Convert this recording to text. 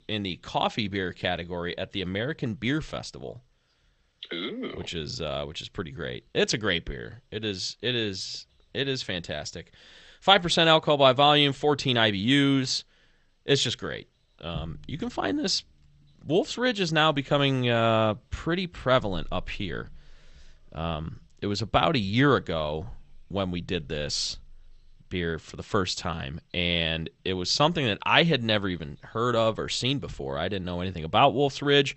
in the coffee beer category at the American Beer Festival, Ooh. which is uh, which is pretty great. It's a great beer. It is it is it is fantastic. Five percent alcohol by volume, 14 IBUs. It's just great. Um, you can find this. Wolf's Ridge is now becoming uh, pretty prevalent up here. Um, it was about a year ago when we did this. Here for the first time, and it was something that I had never even heard of or seen before. I didn't know anything about Wolf's Ridge,